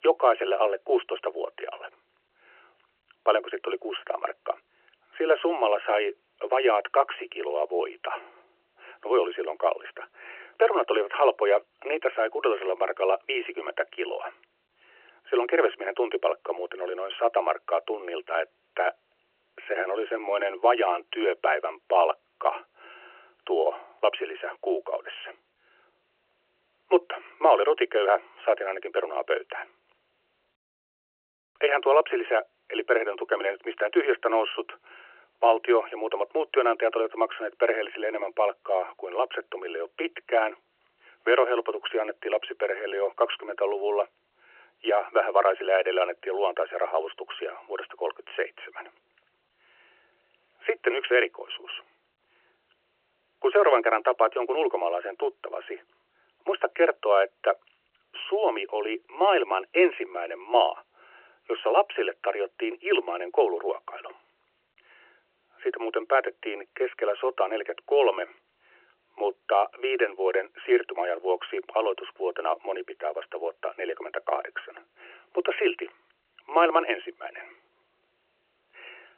jokaiselle alle 16-vuotiaalle. Paljonko sitten oli 600 markkaa? Sillä summalla sai vajaat kaksi kiloa voita. No voi oli silloin kallista. Perunat olivat halpoja, niitä sai kudellisella markalla 50 kiloa. Silloin kirvesmiehen tuntipalkka muuten oli noin 100 markkaa tunnilta, että sehän oli semmoinen vajaan työpäivän palkka tuo lapsilisä kuukaudessa. Mutta mä olin saatiin ainakin perunaa pöytään. Eihän tuo lapsilisä, eli perheiden tukeminen, nyt mistään tyhjästä noussut. Valtio ja muutamat muut työnantajat olivat maksaneet perheellisille enemmän palkkaa kuin lapsettomille jo pitkään. Verohelpotuksia annettiin lapsiperheille jo 20-luvulla. Ja vähävaraisille äidille annettiin luontaisia rahavustuksia vuodesta 1937. Sitten yksi erikoisuus. Kun seuraavan kerran tapaat jonkun ulkomaalaisen tuttavasi, muista kertoa, että Suomi oli maailman ensimmäinen maa, jossa lapsille tarjottiin ilmainen kouluruokailu. Siitä muuten päätettiin keskellä sotaa 43, mutta viiden vuoden siirtymäajan vuoksi aloitusvuotena moni pitää vasta vuotta 1948. Mutta silti, maailman ensimmäinen.